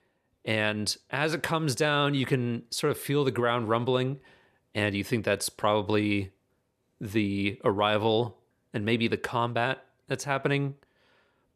and as it comes down you can sort of feel the ground rumbling and you think that's probably the arrival and maybe the combat that's happening